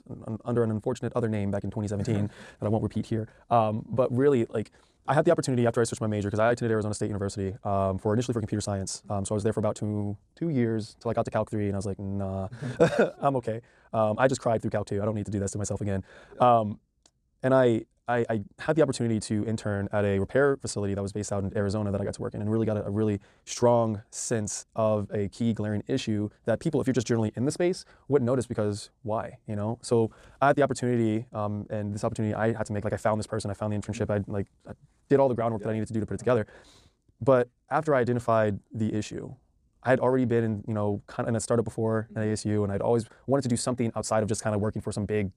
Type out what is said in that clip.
under an unfortunate other name back in 2017 that I won't repeat here. Um, but really like. I had the opportunity after I switched my major because I attended Arizona State University um, for initially for computer science. Um, so I was there for about two, two years till I got to Calc three, and I was like, "Nah, I'm okay." Um, I just cried through Calc two. I don't need to do this to myself again. Um, and I, I I had the opportunity to intern at a repair facility that was based out in Arizona that I got to work in, and really got a, a really. Strong sense of a key glaring issue that people, if you're just generally in the space, wouldn't notice because why, you know? So I had the opportunity um, and this opportunity I had to make like I found this person, I found the internship, I like I did all the groundwork yeah. that I needed to do to put it together. But after I identified the issue, I had already been, in, you know, kind of in a startup before mm-hmm. at ASU, and I had always wanted to do something outside of just kind of working for some big